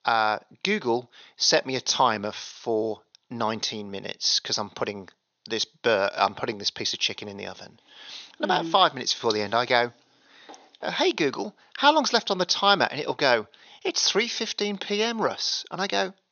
uh, Google set me a timer for 19 minutes because I'm putting this bur- i'm putting this piece of chicken in the oven and about mm. five minutes before the end i go hey google how long's left on the timer and it'll go it's 3.15pm russ and i go